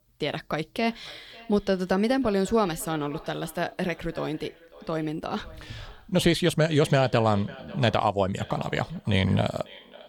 tiedä kaikkea, mutta tota, miten paljon Suomessa on ollut tällaista rekrytointitoimintaa? No siis, jos, me, jos me ajatellaan näitä avoimia kanavia, niin